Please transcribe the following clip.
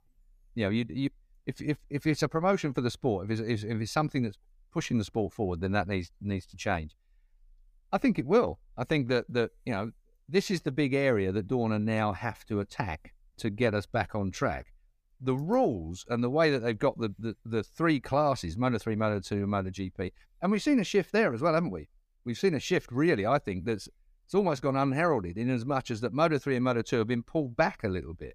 you know. You, you if, if if it's a promotion for the sport, if it's, if it's, if it's something that's Pushing the sport forward, then that needs needs to change. I think it will. I think that that you know this is the big area that Dorna are now have to attack to get us back on track. The rules and the way that they've got the the, the three classes: Moto three, motor two, and motor GP. And we've seen a shift there as well, haven't we? We've seen a shift, really. I think that's it's almost gone unheralded, in as much as that Moto three and Moto two have been pulled back a little